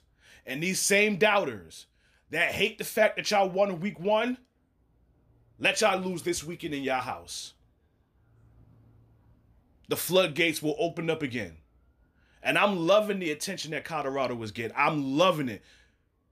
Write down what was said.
and these same doubters that hate the fact that y'all won week one, let y'all lose this weekend in your house. The floodgates will open up again. And I'm loving the attention that Colorado was getting. I'm loving it.